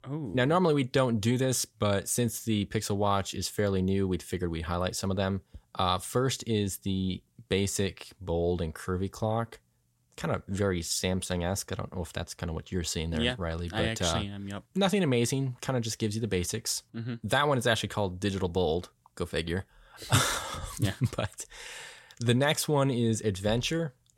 Now, normally we don't do this, but since the Pixel Watch is fairly new, we would figured we'd highlight some of them. Uh, first is the basic bold and curvy clock, kind of very Samsung esque. I don't know if that's kind of what you're seeing there, yeah, Riley. But, I actually uh, am. Yep. Nothing amazing. Kind of just gives you the basics. Mm-hmm. That one is actually called Digital Bold. Go figure. yeah, but. The next one is Adventure,